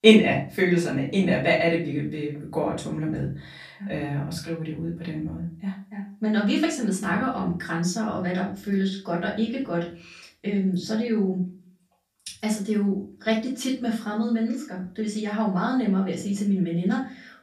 ind af følelserne, ind af, hvad er det, vi går og tumler med, ja. øh, og skriver det ud på den måde. Ja. Ja. Men når vi for eksempel snakker om grænser, og hvad der føles godt og ikke godt, øh, så er det, jo, altså det er jo rigtig tit med fremmede mennesker. Det vil sige, jeg har jo meget nemmere ved at sige til mine veninder,